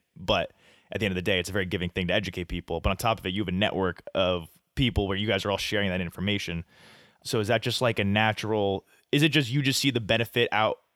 But at the end of the day, it's a very giving thing to educate people. But on top of it, you have a network of people where you guys are all sharing that information. So is that just like a natural. Is it just you just see the benefit out,